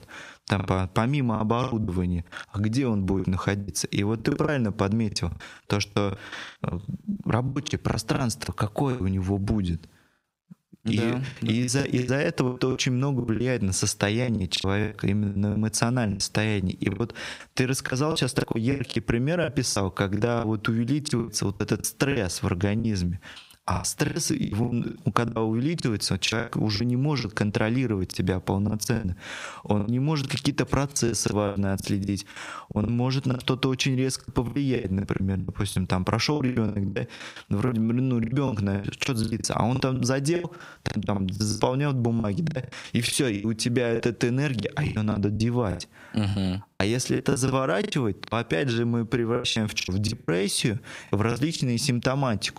там помимо оборудования, где он будет находиться. И вот ты правильно подметил, то что рабочее пространство, какое у него будет. И, да, да. и из-за, из-за этого это очень много влияет на состояние человека, именно на эмоциональное состояние. И вот ты рассказал сейчас такой яркий пример, описал, когда вот увеличивается вот этот стресс в организме. А стресс, его, когда увеличивается, человек уже не может контролировать себя полноценно. Он не может какие-то процессы важные отследить. Он может на что-то очень резко повлиять. Например, допустим, там прошел ребенок, да, ну, вроде, ну, ребенок, что-то злится. А он там задел. Там, там заполняют бумаги, да, и все, и у тебя эта энергия, а ее надо девать. Uh-huh. А если это заворачивать, то опять же мы превращаем в что? В депрессию, в различные